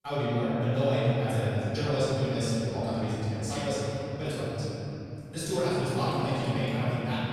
I would be more annoyed as a as a journalist of doing this for all kinds of reasons and a cyclist, but it's what it is. This tour has. There's a lot of complaints you can make. I don't think that